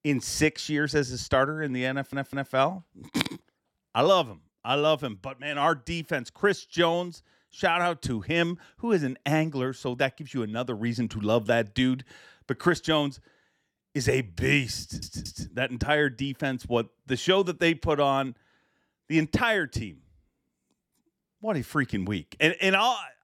in six years as a starter in the NFL. I love him. I love him. But man, our defense, Chris Jones shout out to him who is an angler so that gives you another reason to love that dude but chris jones is a beast that entire defense what the show that they put on the entire team what a freaking week and, and I'll,